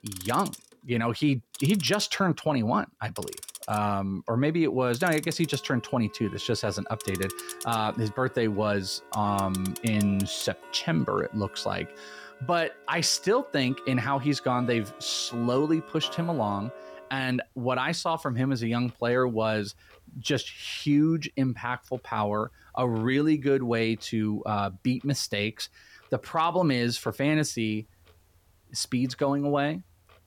young. You know he he just turned twenty one, I believe, um, or maybe it was. No, I guess he just turned twenty two. This just hasn't updated. Uh, his birthday was um, in September, it looks like. But I still think in how he's gone, they've slowly pushed him along. And what I saw from him as a young player was just huge, impactful power. A really good way to uh, beat mistakes. The problem is for fantasy speeds going away